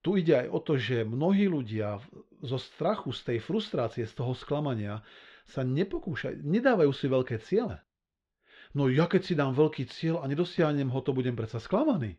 Tu ide aj o to, že mnohí ľudia zo strachu, z tej frustrácie, z toho sklamania sa nepokúšajú, nedávajú si veľké ciele. No ja keď si dám veľký cieľ a nedosiahnem ho, to budem predsa sklamaný.